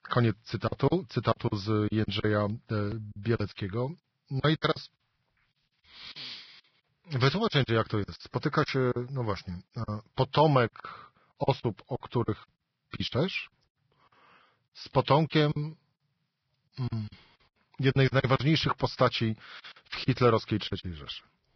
Koniec cytatu, cytatu z Jędrzeja Bieleckiego. No i teraz wytłumacz, Jędrzej, jak to jest. Spotyka się, no właśnie, potomek osób, o których piszesz, z potomkiem jednej z najważniejszych postaci w hitlerowskiej trzeciej Rzeszy.